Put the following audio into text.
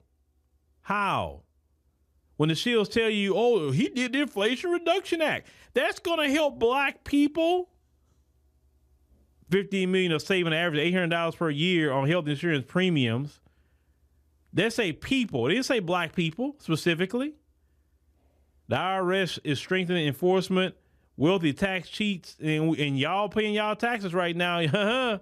how when the shields tell you oh he did the inflation reduction act that's going to help black people 15 million of saving average $800 per year on health insurance premiums they say people they say black people specifically the irs is strengthening enforcement wealthy tax cheats and, and y'all paying y'all taxes right now